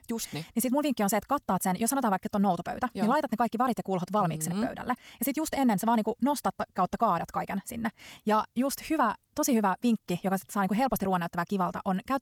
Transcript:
Just niin. Niin sit mun vinkki on se, että kattaat sen, jos sanotaan vaikka että on noutopöytä, Joo. niin laitat ne kaikki varit ja kulhot valmiiksi mm-hmm. sinne pöydälle. Ja sit just ennen sä vaan niin kuin nostat kautta kaadat kaiken sinne. Ja just hyvä, tosi hyvä vinkki, joka saa niin kuin helposti ruoan näyttävää kivalta, on